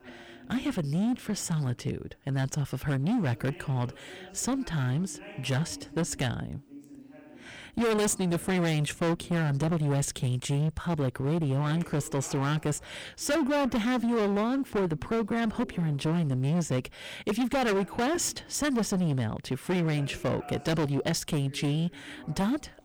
I Have a Need for Solitude, and that's off of her new record called Sometimes Just the Sky. You're listening to Free Range Folk here on WSKG Public Radio. I'm Crystal Sarakis. So glad to have you along for the program. Hope you're enjoying the music. If you've got a request, send us an email to Free Range folk at